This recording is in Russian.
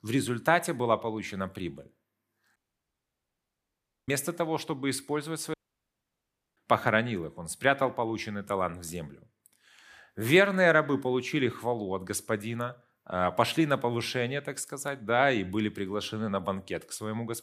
в результате была получена прибыль. вместо того, чтобы использовать свои похоронил их, он спрятал полученный талант в землю. Верные рабы получили хвалу от господина, пошли на повышение, так сказать, да, и были приглашены на банкет к своему